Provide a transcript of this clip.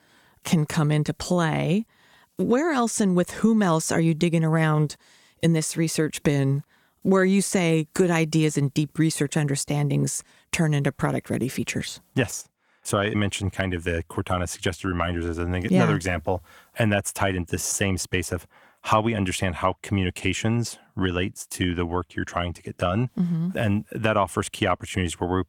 can come into play. Where else and with whom else are you digging around? In this research bin, where you say good ideas and deep research understandings turn into product ready features. Yes. So I mentioned kind of the Cortana suggested reminders as another yeah. example. And that's tied into the same space of how we understand how communications relates to the work you're trying to get done. Mm-hmm. And that offers key opportunities where we